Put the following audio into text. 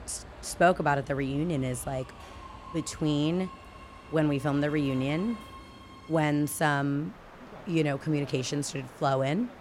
s- spoke about at the reunion is like between when we filmed the reunion when some you know communication started flow in